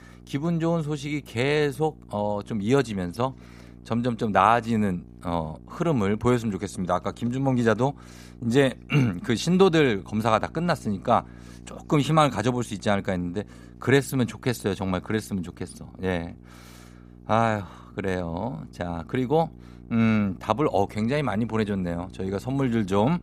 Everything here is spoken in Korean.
기분 좋은 소식이 계속 어좀 이어지면서. 점점점 나아지는 어, 흐름을 보였으면 좋겠습니다. 아까 김준범 기자도 이제 그 신도들 검사가 다 끝났으니까 조금 희망을 가져볼 수 있지 않을까 했는데 그랬으면 좋겠어요. 정말 그랬으면 좋겠어. 예. 아유 그래요. 자 그리고 음 답을 어, 굉장히 많이 보내줬네요. 저희가 선물들 좀